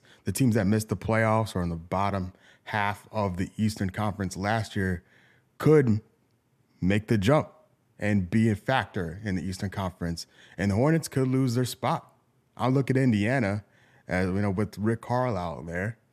The teams that missed the playoffs or in the bottom half of the Eastern Conference last year could make the jump and be a factor in the Eastern Conference. And the Hornets could lose their spot. I look at Indiana. As, you know, with Rick Carl out there,